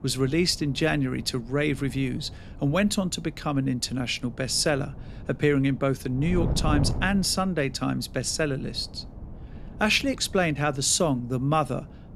was released in january to rave reviews and went on to become an international bestseller appearing in both the new york times and sunday times bestseller lists ashley explained how the song the mother